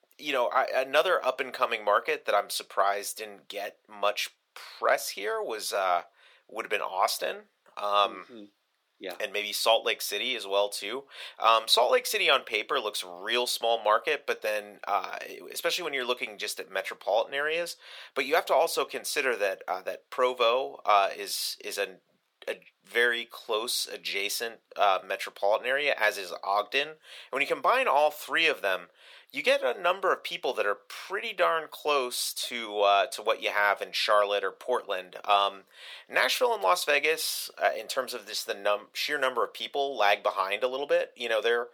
you know, I, another up and coming market that I'm surprised didn't get much press here was uh would have been Austin, um, mm-hmm. yeah, and maybe Salt Lake City as well too. Um, Salt Lake City on paper looks real small market, but then uh, especially when you're looking just at metropolitan areas. But you have to also consider that uh, that Provo uh, is is a, a very close adjacent uh, metropolitan area, as is Ogden. And When you combine all three of them. You get a number of people that are pretty darn close to uh, to what you have in Charlotte or Portland, um, Nashville and Las Vegas. Uh, in terms of just the num- sheer number of people lag behind a little bit. You know, they're